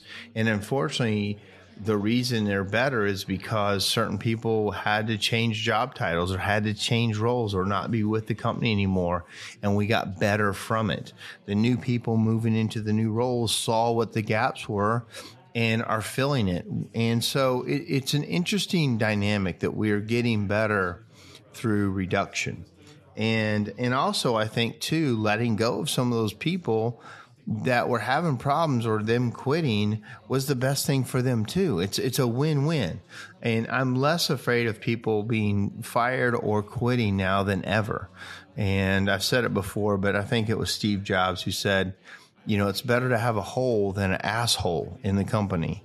and unfortunately the reason they're better is because certain people had to change job titles or had to change roles or not be with the company anymore and we got better from it the new people moving into the new roles saw what the gaps were and are filling it and so it, it's an interesting dynamic that we're getting better through reduction and and also i think too letting go of some of those people that were having problems or them quitting was the best thing for them too it's it 's a win win and i 'm less afraid of people being fired or quitting now than ever and i've said it before, but I think it was Steve Jobs who said you know it 's better to have a hole than an asshole in the company,